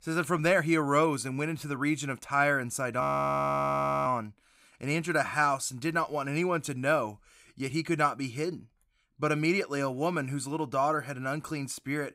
says that from there he arose and went into the region of Tyre and Sidon and he entered a house and did not want anyone to know yet he could not be hidden but immediately a woman whose little daughter had an unclean spirit